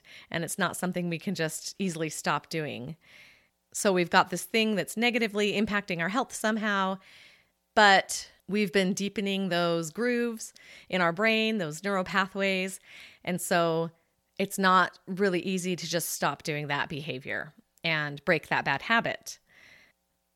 and it's not something we can just easily stop doing so we've got this thing that's negatively impacting our health somehow but We've been deepening those grooves in our brain, those neural pathways. And so it's not really easy to just stop doing that behavior and break that bad habit.